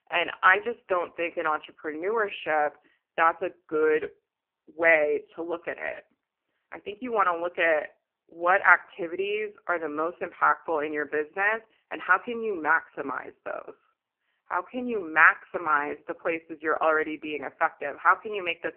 And I just don't think in entrepreneurship, that's a good way to look at it. I think you want to look at what activities are the most impactful in your business and how can you maximize those. How can you maximize the places you're already being effective? How can you make the